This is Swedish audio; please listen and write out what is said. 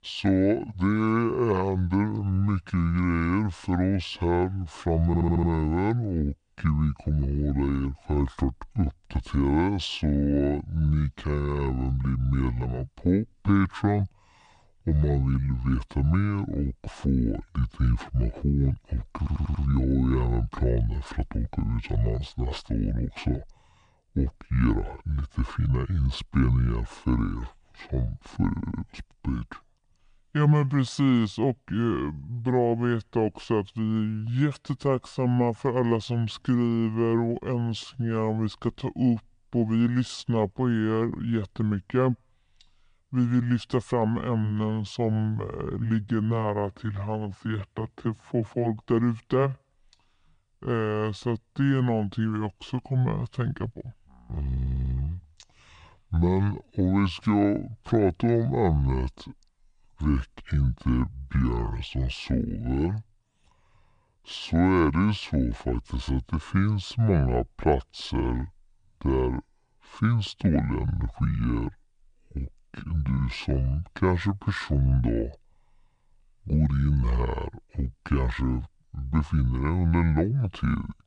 Så det händer mycket grejer för oss här framöver och vi kommer hålla er självklart uppdaterade. Så ni kan ju även bli medlemmar på Patreon om man vill veta mer och få lite information. Och vi har ju även planer för att åka utomlands nästa år också och göra lite fina inspelningar för er som följer oss på Patreon. Ja, men precis. Och bra att veta också att vi är jättetacksamma för alla som skriver och önskningar om vi ska ta upp och vi lyssnar på er jättemycket. Vi vill lyfta fram ämnen som ligger nära till hans hjärta till folk där ute. Så att det är någonting vi också kommer att tänka på. Mm. Men om vi ska prata om ämnet Väck inte björnen som sover så är det ju så faktiskt att det finns många platser där det finns dåliga energier och du som kanske person då går in här och kanske befinner dig under lång tid.